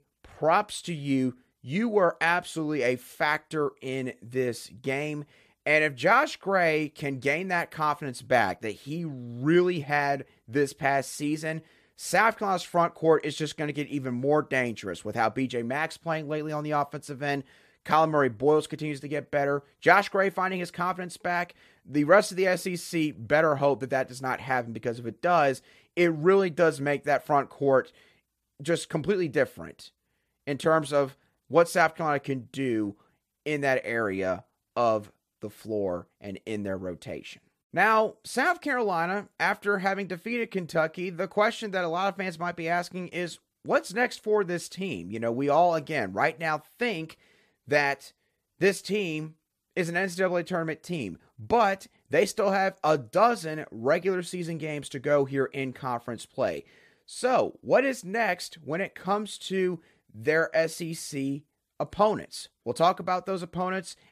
props to you, you were absolutely a factor in this game. And if Josh Gray can gain that confidence back that he really had this past season, South Carolina's Front Court is just going to get even more dangerous with how BJ Max playing lately on the offensive end, Kyle Murray Boyle's continues to get better, Josh Gray finding his confidence back, the rest of the SEC better hope that that does not happen because if it does, it really does make that front court just completely different in terms of what South Carolina can do in that area of the floor and in their rotation. Now, South Carolina, after having defeated Kentucky, the question that a lot of fans might be asking is what's next for this team? You know, we all again right now think that this team is an NCAA tournament team, but they still have a dozen regular season games to go here in conference play. So, what is next when it comes to their SEC opponents? We'll talk about those opponents